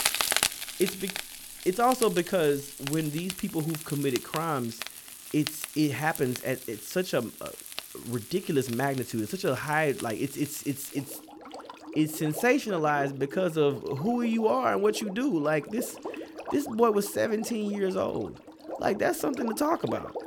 It's also because when these people who've committed crimes, it's it happens at it's such a, a ridiculous magnitude. It's such a high like it's it's it's it's. It's sensationalized because of who you are and what you do. Like this, this boy was seventeen years old. Like that's something to talk about.